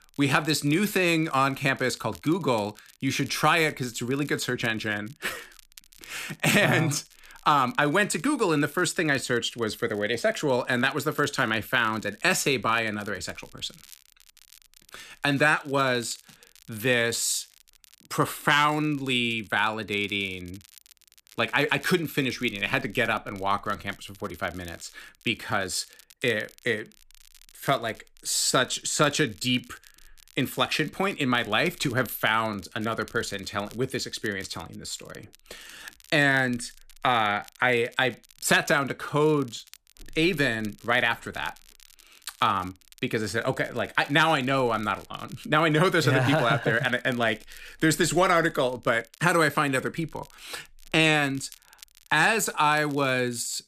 we have this new thing on campus called Google. You should try it because it's a really good search engine. and wow. um, I went to Google, and the first thing I searched was for the word asexual. And that was the first time I found an essay by another asexual person and that was this profoundly validating like I, I couldn't finish reading i had to get up and walk around campus for 45 minutes because it, it felt like such such a deep inflection point in my life to have found another person telling with this experience telling this story and uh, i i sat down to code avon right after that um, because I said okay, like I, now I know I'm not alone. Now I know there's other yeah. people out there, and, and like there's this one article, but how do I find other people? And as I was